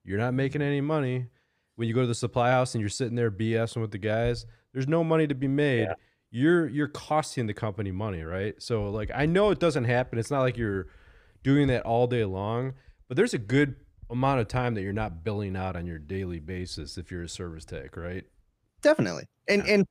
you're not making any money. When you go to the supply house and you're sitting there BSing with the guys, there's no money to be made. Yeah. You're you're costing the company money, right? So, like I know it doesn't happen, it's not like you're doing that all day long, but there's a good amount of time that you're not billing out on your daily basis if you're a service tech, right? Definitely. And yeah. and